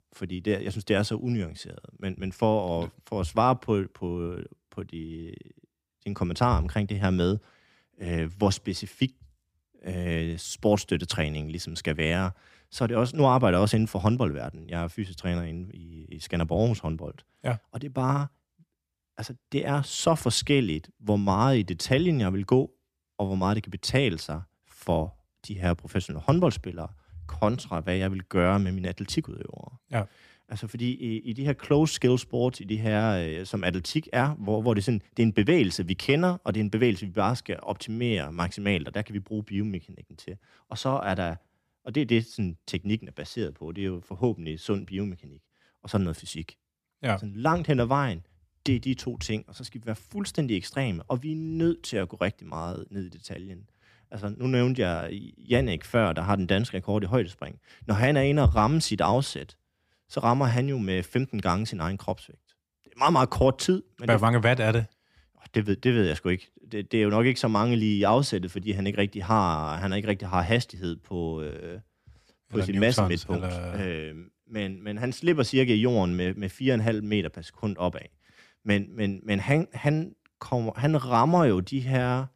Fordi det, jeg synes, det er så unuanceret. Men, men for, at, for at svare på, på, på din kommentar omkring det her med, øh, hvor specifikt sportsstøttetræning ligesom skal være, så er det også... Nu arbejder jeg også inden for håndboldverdenen. Jeg er fysisk træner inde i, i Skanderborg håndbold, ja. og det er bare... Altså, det er så forskelligt, hvor meget i detaljen jeg vil gå, og hvor meget det kan betale sig for de her professionelle håndboldspillere, kontra hvad jeg vil gøre med min atletikudøvere. Ja. Altså, fordi i, i de her close skill sports, øh, som atletik er, hvor, hvor det, er sådan, det er en bevægelse, vi kender, og det er en bevægelse, vi bare skal optimere maksimalt, og der kan vi bruge biomekanikken til. Og så er der... Og det er det, sådan teknikken er baseret på. Det er jo forhåbentlig sund biomekanik, og så noget fysik. Ja. Sådan, langt hen ad vejen, det er de to ting. Og så skal vi være fuldstændig ekstreme, og vi er nødt til at gå rigtig meget ned i detaljen. Altså, nu nævnte jeg Jannik før, der har den danske rekord i højdespring. Når han er inde og ramme sit afsæt, så rammer han jo med 15 gange sin egen kropsvægt. Det er meget meget kort tid. Men Hvor mange hvad er det? Det ved, det ved jeg sgu ikke. Det, det er jo nok ikke så mange lige i afsættet, fordi han ikke rigtig har han ikke rigtig har hastighed på øh, på eller sit masspunkt. Eller... Øh, men, men han slipper cirka i jorden med, med 4,5 meter per sekund opad. Men, men, men han, han, kommer, han rammer jo de her